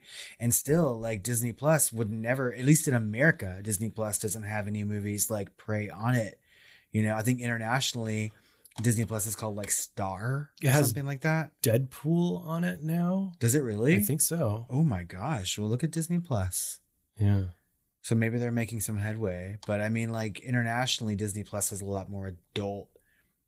And still, like Disney Plus would never, at least in America, Disney Plus doesn't have any movies like prey on it. You know, I think internationally. Disney Plus is called like star or it has something like that. Deadpool on it now. Does it really? I think so. Oh my gosh. Well, look at Disney Plus. Yeah. So maybe they're making some headway. But I mean, like internationally, Disney Plus has a lot more adult